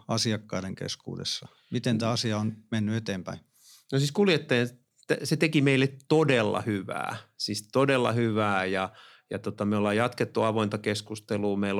asiakkaiden keskuudessa? Miten tämä asia on mennyt eteenpäin? No siis kuljettajat se, teki meille todella hyvää, siis todella hyvää ja, ja tota, me ollaan jatkettu avointa keskustelua,